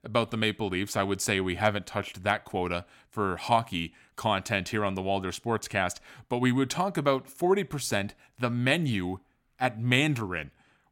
about the Maple Leafs. I would say we haven't touched that quota for hockey content here on the Walder Sportscast, but we would talk about 40% the menu at Mandarin,